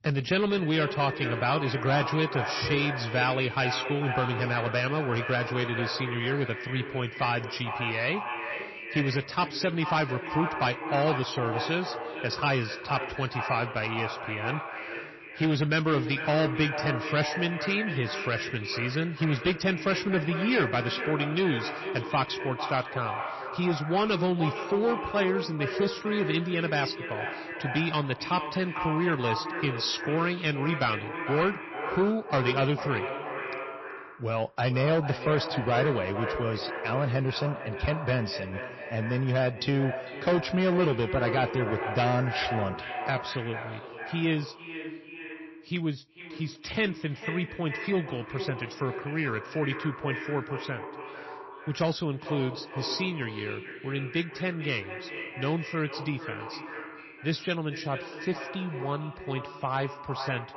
And the gentleman we are talking about is a graduate of Shades Valley High School in Birmingham, Alabama, where he graduated his senior year with a 3.5 GPA. He was a top 75 recruit by all the services, as high as top 25 by ESPN. He was a member of the all Big Ten freshman team his freshman season. He was Big Ten Freshman of the Year by the Sporting News and FoxSports.com. He is one of only four players in the history of Indiana basketball to be on the top 10 career list in scoring and rebounding. Ward, who are the other three? Well, I nailed the first two right away, which was Allen Henderson and Kent Benson. And then you had to coach me a little bit, but I got there with Don Schlunt. Absolutely. He is. He was he's tenth in three point field goal percentage for a career at forty two point four percent, which also includes his senior year, where in Big Ten games, known for its defense, this gentleman shot fifty-one point five percent